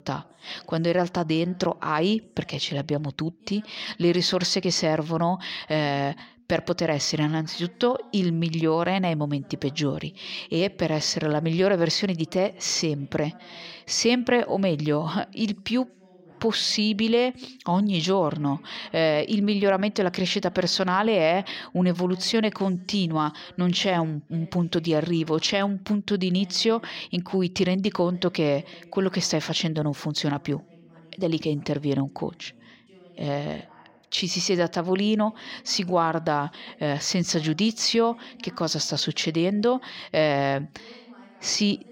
quando in realtà dentro hai, perché ce l'abbiamo tutti, le risorse che servono eh, per poter essere, innanzitutto, il migliore nei momenti peggiori e per essere la migliore versione di te sempre, sempre o meglio, il più possibile ogni giorno. Eh, il miglioramento e la crescita personale è un'evoluzione continua, non c'è un, un punto di arrivo, c'è un punto di inizio in cui ti rendi conto che quello che stai facendo non funziona più ed è lì che interviene un coach. Eh, ci si siede a tavolino, si guarda eh, senza giudizio che cosa sta succedendo. Eh, si,